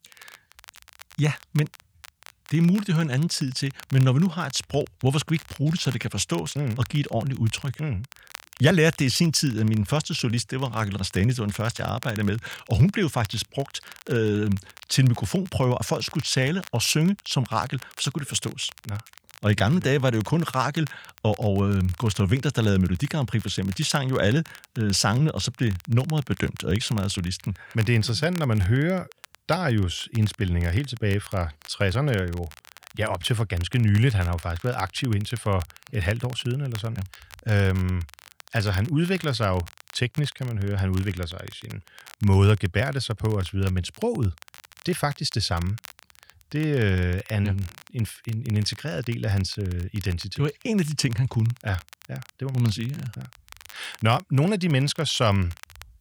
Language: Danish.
Ja, men det er muligt, at høre en anden tid til. Men når vi nu har et sprog, hvorfor skal vi ikke bruge det, så det kan forstås mm. og give et ordentligt udtryk? Mm. Jeg lærte det i sin tid af min første solist, det var Rakkel Rastani, det var den første jeg arbejdede med. Og hun blev jo faktisk brugt øh, til mikrofonprøver, at folk skulle tale og synge som Rakkel, for så kunne det forstås. Nå. Og i gamle dage var det jo kun Rakkel og, og Gustav Winters, der lavede Amprix, for eksempel. De sang jo alle øh, sangene, og så blev nummeret bedømt, og ikke så meget solisten. Men det er interessant, når man hører Darius indspilninger helt tilbage fra 60'erne og jo, ja op til for ganske nyligt. Han har jo faktisk været aktiv indtil for et halvt år siden, eller sådan ja. øhm, Altså han udvikler sig jo teknisk, kan man høre, han udvikler sig i sin måde at gebærte sig på osv. så videre, men sproget det er faktisk det samme det øh, er en, ja. en, en en integreret del af hans øh, identitet. Det var en af de ting, han kunne. Ja, ja det må, må man sige. sige ja. Ja. Nå, nogle af de mennesker, som